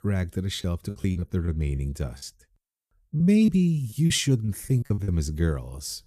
rag to the shelf to clean up the remaining dust. Maybe you shouldn't think of them as girls.